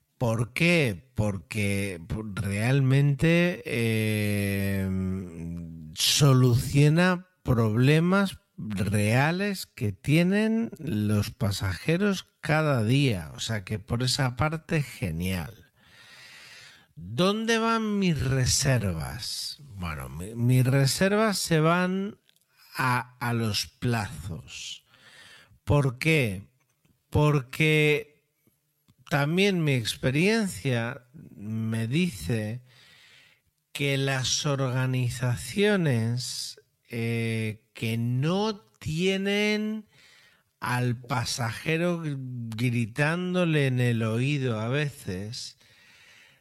¿Por qué? Porque realmente eh, soluciona problemas reales que tienen los pasajeros cada día. O sea que por esa parte, genial. ¿Dónde van mis reservas? Bueno, mis reservas se van a, a los plazos. ¿Por qué? Porque también mi experiencia me dice. Que las organizaciones eh, que no tienen al pasajero gritándole en el oído a veces,